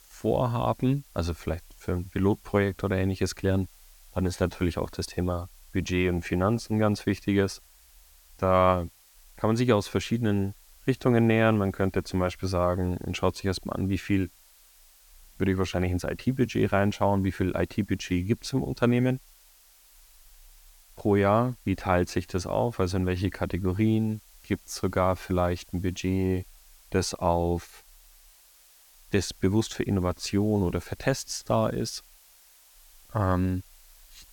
Vorhaben, also vielleicht für ein Pilotprojekt oder ähnliches klären. Dann ist natürlich auch das Thema Budget und Finanzen ganz wichtig. Da kann man sich aus verschiedenen Richtungen nähern. Man könnte zum Beispiel sagen, man schaut sich erstmal an, wie viel würde ich wahrscheinlich ins IT-Budget reinschauen, wie viel IT-Budget gibt es im Unternehmen pro Jahr, wie teilt sich das auf, also in welche Kategorien gibt es sogar vielleicht ein Budget, das, auf, das bewusst für Innovation oder für Tests da ist. Ähm,